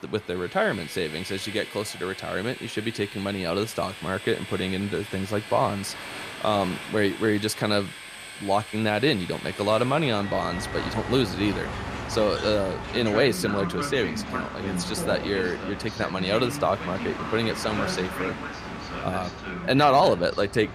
with their retirement savings as you get closer to retirement, you should be taking money out of the stock market and putting it into things like bonds. Um, where, where you're just kind of locking that in you don't make a lot of money on bonds but you don't lose it either. So uh, in a way similar to a savings account like it's just that you're you're taking that money out of the stock market, you're putting it somewhere safer uh, and not all of it like take